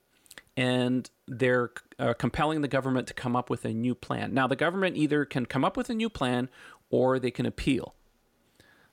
And they're uh, compelling the government to come up with a new plan. Now, the government either can come up with a new plan or they can appeal.